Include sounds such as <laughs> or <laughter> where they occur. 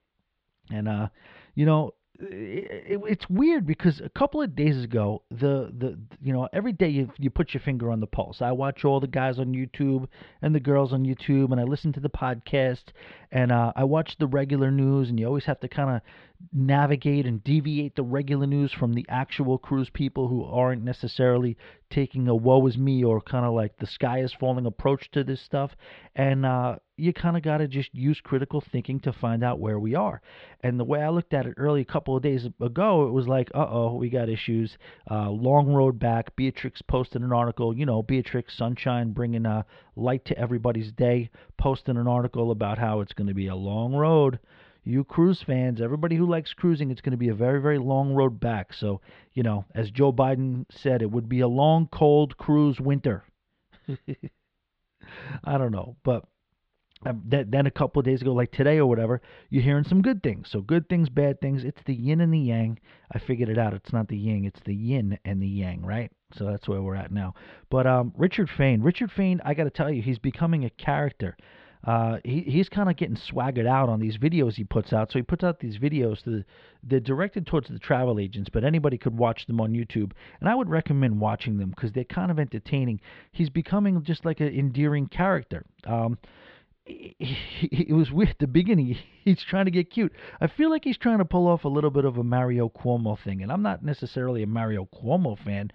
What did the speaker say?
and uh you know it's weird because a couple of days ago the the you know every day you, you put your finger on the pulse i watch all the guys on youtube and the girls on youtube and i listen to the podcast and uh, i watch the regular news and you always have to kind of navigate and deviate the regular news from the actual cruise people who aren't necessarily taking a woe is me or kind of like the sky is falling approach to this stuff. And, uh, you kind of got to just use critical thinking to find out where we are. And the way I looked at it early, a couple of days ago, it was like, "Uh Oh, we got issues. Uh, long road back Beatrix posted an article, you know, Beatrix sunshine, bringing a light to everybody's day, posting an article about how it's going to be a long road. You cruise fans, everybody who likes cruising, it's going to be a very, very long road back. So, you know, as Joe Biden said, it would be a long, cold cruise winter. <laughs> I don't know. But then a couple of days ago, like today or whatever, you're hearing some good things. So, good things, bad things. It's the yin and the yang. I figured it out. It's not the yin, it's the yin and the yang, right? So, that's where we're at now. But um Richard Fane, Richard Fein, I got to tell you, he's becoming a character. Uh, he, he's kind of getting swaggered out on these videos he puts out. So he puts out these videos. That they're directed towards the travel agents, but anybody could watch them on YouTube. And I would recommend watching them because they're kind of entertaining. He's becoming just like an endearing character. Um, it was with the beginning. He's trying to get cute. I feel like he's trying to pull off a little bit of a Mario Cuomo thing, and I'm not necessarily a Mario Cuomo fan,